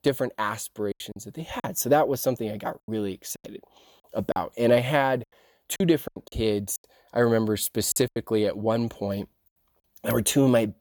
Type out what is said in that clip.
different aspirations that they had. So that was something I got really excited about. And I had two different kids, I remember specifically at one point, that were two of my